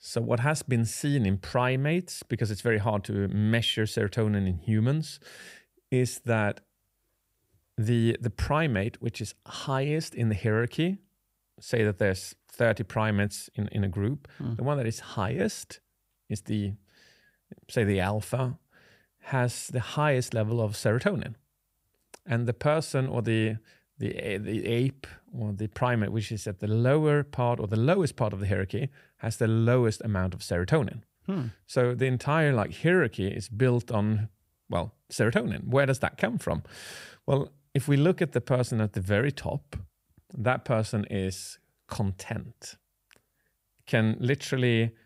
so what has been seen in primates because it's very hard to measure serotonin in humans is that the, the primate which is highest in the hierarchy say that there's 30 primates in, in a group mm. the one that is highest is the say the alpha has the highest level of serotonin. and the person or the, the, the ape or the primate, which is at the lower part or the lowest part of the hierarchy, has the lowest amount of serotonin. Hmm. So the entire like hierarchy is built on, well, serotonin. Where does that come from? Well, if we look at the person at the very top, that person is content, can literally